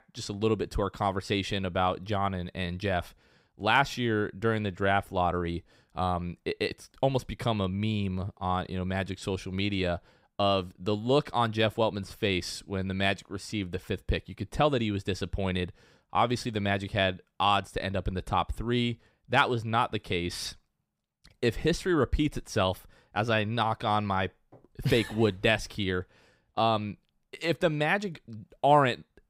just a little bit to our conversation about john and, and jeff last year during the draft lottery um, it- it's almost become a meme on you know magic social media of the look on jeff weltman's face when the magic received the fifth pick you could tell that he was disappointed obviously the magic had odds to end up in the top three that was not the case if history repeats itself as i knock on my fake wood desk here um, if the magic aren't